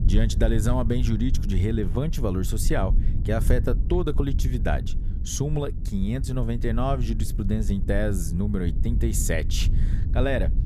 diante da lesão a bem jurídico de relevante valor social, que afeta toda a coletividade. Súmula 599, jurisprudência em tese nº 87. Galera,